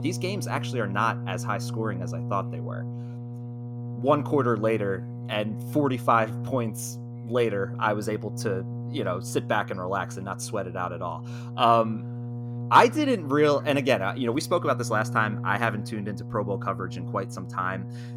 these games actually are not as high scoring as I thought they were. One quarter later, and forty five points later i was able to you know sit back and relax and not sweat it out at all um i didn't real and again uh, you know we spoke about this last time i haven't tuned into pro bowl coverage in quite some time